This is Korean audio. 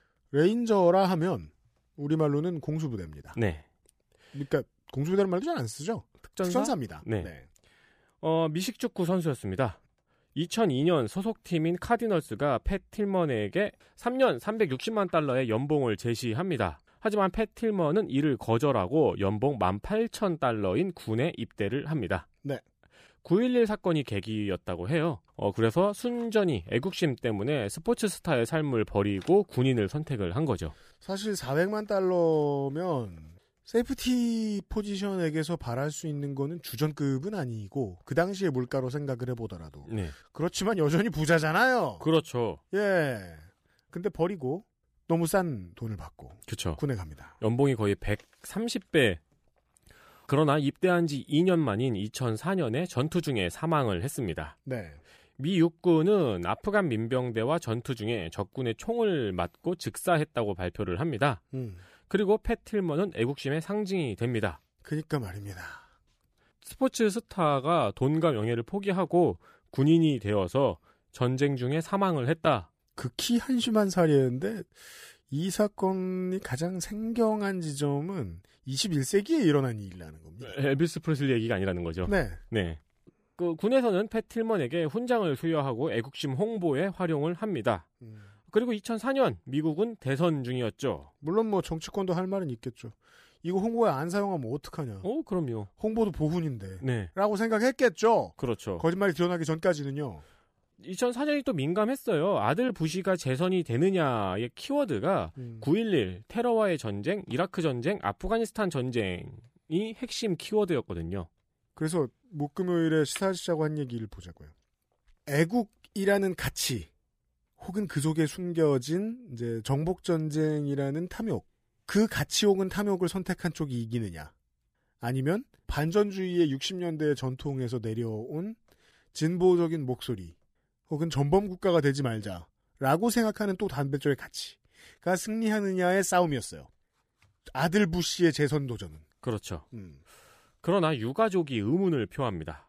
레인저라 하면 우리 말로는 공수부대입니다. 네. 그러니까 공수부대라는 말도 잘안 쓰죠. 특전사입니다. 네. 네. 어, 미식축구 선수였습니다. 2002년 소속팀인 카디널스가 패틸먼에게 3년 360만 달러의 연봉을 제시합니다. 하지만 패틸먼은 이를 거절하고 연봉 18,000달러인 군에 입대를 합니다. 네. 9.11 사건이 계기였다고 해요. 어, 그래서 순전히 애국심 때문에 스포츠 스타의 삶을 버리고 군인을 선택을 한 거죠. 사실 400만 달러면, 세이프티 포지션에게서 바랄 수 있는 거는 주전급은 아니고, 그 당시의 물가로 생각을 해보더라도. 네. 그렇지만 여전히 부자잖아요! 그렇죠. 예. 근데 버리고, 너무 싼 돈을 받고, 그쵸. 군에 갑니다. 연봉이 거의 130배, 그러나 입대한 지 2년 만인 2004년에 전투 중에 사망을 했습니다. 네. 미 육군은 아프간 민병대와 전투 중에 적군의 총을 맞고 즉사했다고 발표를 합니다. 음. 그리고 패틀먼은 애국심의 상징이 됩니다. 그러니까 말입니다. 스포츠 스타가 돈과 명예를 포기하고 군인이 되어서 전쟁 중에 사망을 했다. 극히 그 한심한 사례였는데, 이 사건이 가장 생경한 지점은 21세기에 일어난 일이라는 겁니다. 에비스 프레슬리 얘기가 아니라는 거죠? 네. 네. 그, 군에서는 패 틸먼에게 훈장을 수여하고 애국심 홍보에 활용을 합니다. 음. 그리고 2004년, 미국은 대선 중이었죠. 물론 뭐, 정치권도 할 말은 있겠죠. 이거 홍보에 안 사용하면 어떡하냐. 어, 그럼요. 홍보도 보훈인데. 네. 라고 생각했겠죠? 그렇죠. 거짓말이 드러나기 전까지는요. 2004년이 또 민감했어요. 아들 부시가 재선이 되느냐의 키워드가 음. 9.11, 테러와의 전쟁, 이라크 전쟁, 아프가니스탄 전쟁이 핵심 키워드였거든요. 그래서 목금요일에 시사하시자고 한 얘기를 보자고요. 애국이라는 가치, 혹은 그 속에 숨겨진 이제 정복전쟁이라는 탐욕, 그 가치 혹은 탐욕을 선택한 쪽이 이기느냐, 아니면 반전주의의 6 0년대 전통에서 내려온 진보적인 목소리, 혹은 전범 국가가 되지 말자라고 생각하는 또 단백족의 가치가 승리하느냐의 싸움이었어요. 아들 부시의 재선 도전은 그렇죠. 음. 그러나 유가족이 의문을 표합니다.